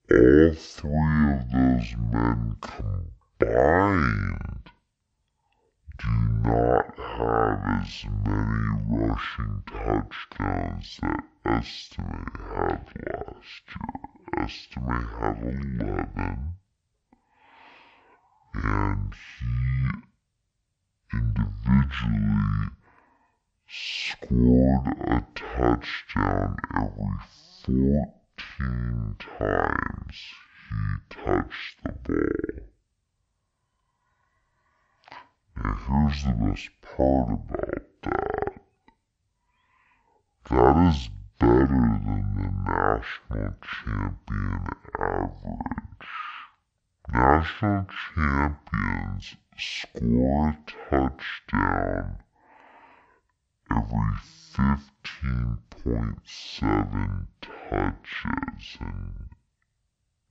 All three of those men combined. Do not have as many rushing touchdowns that Estimate had last year. Estimate had 11, and he individually scored a touchdown every 14 times he touched the ball. Now, here's the best part about that that is better than the national champion average. National champions score a touchdown every 15.7 touches, and